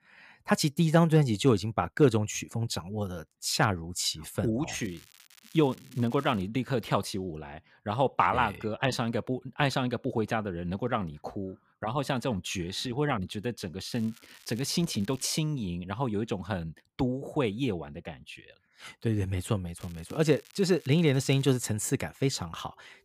，他其实第一张专辑就已经把各种曲风掌握的恰如其分、哦，舞曲。又能够让你立刻跳起舞来，然后拔蜡哥爱上一个不、哎、爱上一个不回家的人，能够让你哭，然后像这种爵士会让你觉得整个身整个心情都轻盈，然后有一种很都会夜晚的感觉。对对，没错没错没错，而且就是林忆莲的声音，就是层次感非常好